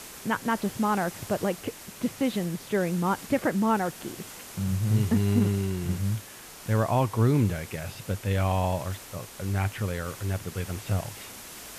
not not just monarchs but like decisions during mo- different monarchies mm-hmm. mm-hmm. they were all groomed i guess but they all are uh, naturally or inevitably themselves